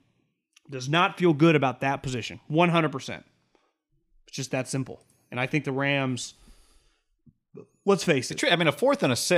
does not feel good about that position. One hundred percent. It's just that simple. And I think the Rams let's face it. I mean, a fourth and a